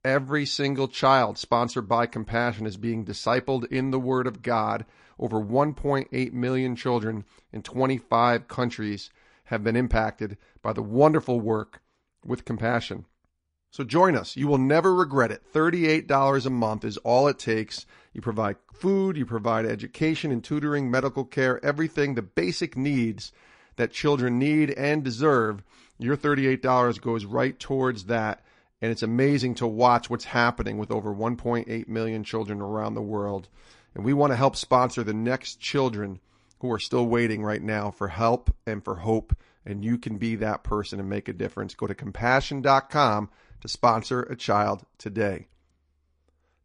every single child sponsored by compassion is being discipled in the Word of God. Over 1.8 million children in 25 countries have been impacted by the wonderful work with compassion. So join us. You will never regret it. $38 a month is all it takes. You provide food, you provide education and tutoring, medical care, everything, the basic needs that children need and deserve. Your $38 goes right towards that. And it's amazing to watch what's happening with over 1.8 million children around the world. And we want to help sponsor the next children who are still waiting right now for help and for hope. And you can be that person and make a difference. Go to Compassion.com to sponsor a child today.